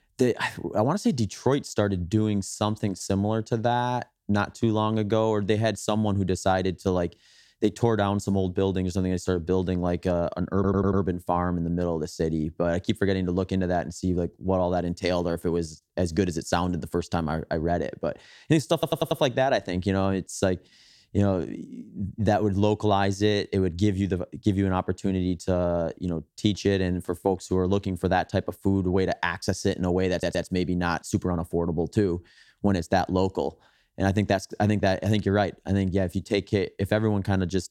they, i want to say detroit started doing something similar to that not too long ago or they had someone who decided to like they tore down some old building or something and started building like a, an urban farm in the middle of the city but i keep forgetting to look into that and see like what all that entailed or if it was as good as it sounded the first time i, I read it but stuff like that i think you know it's like you know that would localize it. It would give you the give you an opportunity to you know teach it, and for folks who are looking for that type of food, a way to access it in a way that's maybe not super unaffordable too, when it's that local. And I think that's I think that I think you're right. I think yeah, if you take it, if everyone kind of just